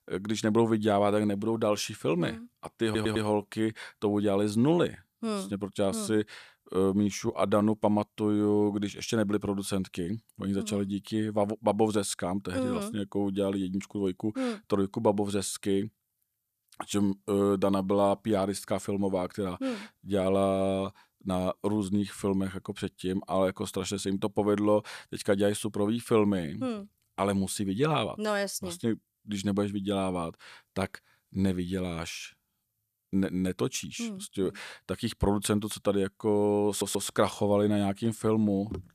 když nebudou vydělávat, tak nebudou další filmy. Mm. A ty holky to udělali z nuly. Vlastně mm. protože asi mm. Míšu a Danu pamatuju, když ještě nebyly producentky, oni začali uh-huh. díky babovřeskám, tehdy uh-huh. vlastně jako dělali jedničku, dvojku, uh-huh. trojku, babovřesky. Přičem uh, Dana byla pr filmová, která uh-huh. dělala na různých filmech jako předtím, ale jako strašně se jim to povedlo. Teďka dělají super filmy, uh-huh. ale musí vydělávat. No jasně. Vlastně, když nebudeš vydělávat, tak nevyděláš netočíš. Hmm. Prostě takých producentů, co tady jako zkrachovali na nějakým filmu,